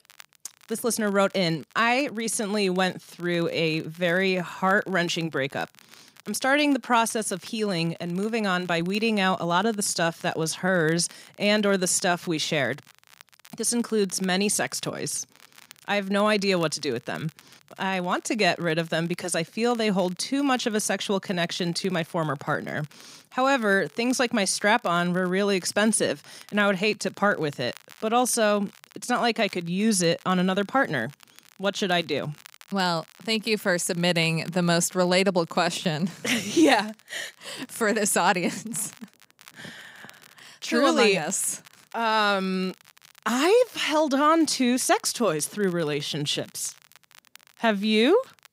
This listener wrote in: I recently went through a very heart wrenching breakup. I'm starting the process of healing and moving on by weeding out a lot of the stuff that was hers and/or the stuff we shared. This includes many sex toys. I have no idea what to do with them. I want to get rid of them because I feel they hold too much of a sexual connection to my former partner. However, things like my strap-on were really expensive, and I would hate to part with it. But also, it's not like I could use it on another partner. What should I do? Well, thank you for submitting the most relatable question. yeah, for this audience. Truly, yes. I've held on to sex toys through relationships. Have you?